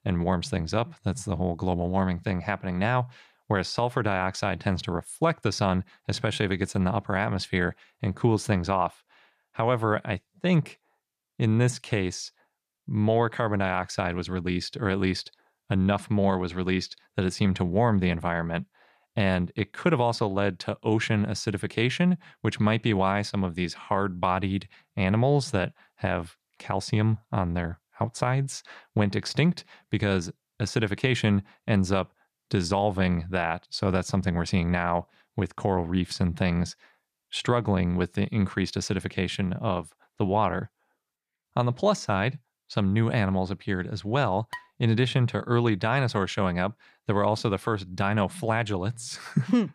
and warms things up. That's the whole global warming thing happening now. Whereas sulfur dioxide tends to reflect the sun, especially if it gets in the upper atmosphere and cools things off. However, I think in this case, more carbon dioxide was released, or at least enough more was released that it seemed to warm the environment. And it could have also led to ocean acidification, which might be why some of these hard bodied animals that have calcium on their outsides went extinct, because acidification ends up. Dissolving that. So that's something we're seeing now with coral reefs and things struggling with the increased acidification of the water. On the plus side, some new animals appeared as well. In addition to early dinosaurs showing up, there were also the first dinoflagellates,